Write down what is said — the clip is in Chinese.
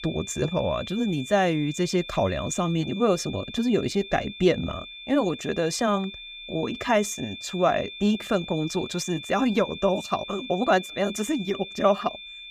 多之后啊，就是你在于这些考量上面，你会有什么，就是有一些改变吗？因为我觉得，像我一开始出来第一份工作，就是只要有都好，我不管怎么样，只、就是有就好。